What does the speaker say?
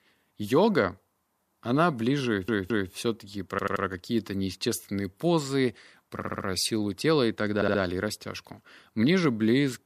йога она ближе все-таки про какие-то неестественные позы, про силу тела и так далее, и растяжку. Мне же